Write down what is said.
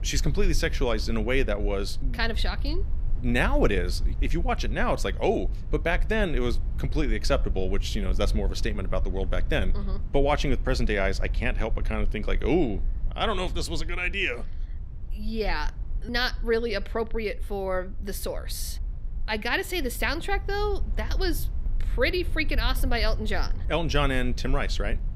She's completely sexualized in a way that was kind of shocking. Now it is. If you watch it now, it's like, oh, but back then it was completely acceptable, which you know that's more of a statement about the world back then. Mm-hmm. But watching with present day eyes, I can't help but kind of think like, oh, I don't know if this was a good idea. Yeah, not really appropriate for the source. I gotta say, the soundtrack though, that was. Pretty freaking awesome by Elton John. Elton John and Tim Rice, right?